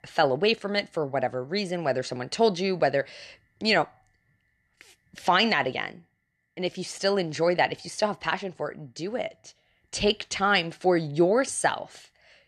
fell away from it for whatever reason whether someone told you whether you know f- find that again and if you still enjoy that if you still have passion for it do it take time for yourself